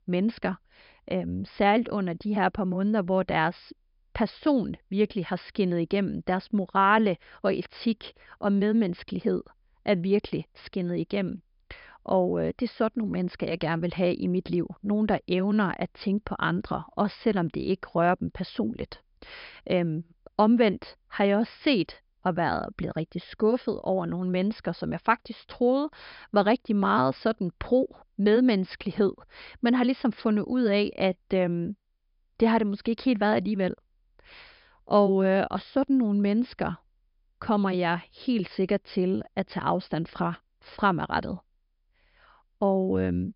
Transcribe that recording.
mennesker. Øhm, særligt under de her par måneder, hvor deres person virkelig har skinnet igennem, deres morale og etik og medmenneskelighed er virkelig skinnet igennem. Og øh, det er sådan nogle mennesker, jeg gerne vil have i mit liv. Nogle, der evner at tænke på andre, også selvom det ikke rører dem personligt. Øhm, omvendt har jeg også set, og blevet rigtig skuffet over nogle mennesker, som jeg faktisk troede var rigtig meget sådan pro-medmenneskelighed. Man har ligesom fundet ud af, at øh, det har det måske ikke helt været alligevel. Og, øh, og sådan nogle mennesker kommer jeg helt sikkert til at tage afstand fra fremadrettet. Og